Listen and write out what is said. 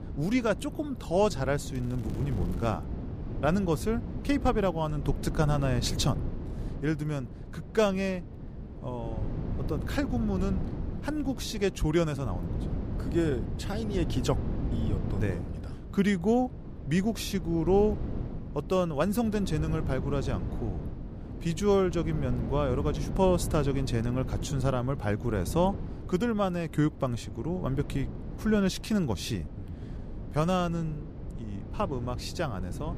우리가 조금 더 잘할 수 있는 부분이 뭔가라는 것을 케이팝이라고 하는 독특한 하나의 실천. 예를 들면 극강의 어 어떤 칼군무는 한국식의 조련에서 나오는 거죠. 그게 샤이니의 기적이었던 네. 겁니다. 그리고 미국식으로 어떤 완성된 재능을 발굴하지 않고 비주얼적인 면과 여러 가지 슈퍼스타적인 재능을 갖춘 사람을 발굴해서 그들만의 교육 방식으로 완벽히 훈련을 시키는 것이 음. 변화하는 이팝 음악 시장 안에서